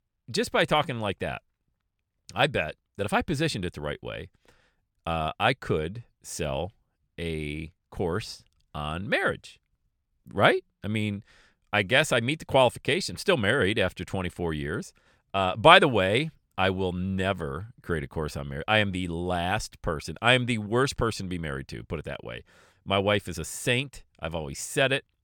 just by talking like that, I bet that if I positioned it the right way, uh, I could sell a course on marriage, right? I mean, I guess I meet the qualification. Still married after 24 years. Uh, by the way, I will never create a course on marriage. I am the last person, I am the worst person to be married to, put it that way. My wife is a saint i've always said it